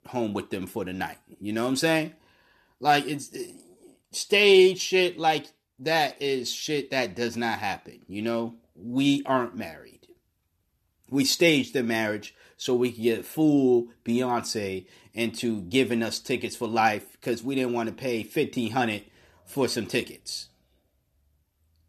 home with them for the night. You know what I'm saying? Like, it's stage shit like that is shit that does not happen. You know, we aren't married we staged the marriage so we could get fool Beyonce into giving us tickets for life cuz we didn't want to pay 1500 for some tickets